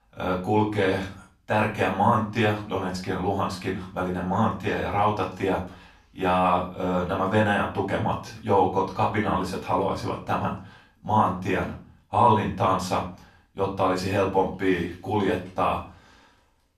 kulkee tärkeä maantie, Donetskin ja Luhanskin välinen maantie ja rautatie. Ja nämä Venäjän tukemat joukot, kapinalliset, haluaisivat tämän maantien hallintaansa, jotta olisi helpompi kuljettaa